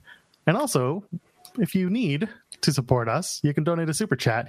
And also, if you need. To support us, you can donate a super chat